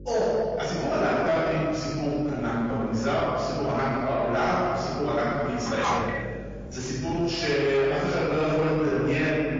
או oh. הסיפור הלהט"בי הוא סיפור ענק במגזר, הוא סיפור ענק בעולם, הוא סיפור ענק בישראל. זה סיפור שאף אחד לא יכול לדמיין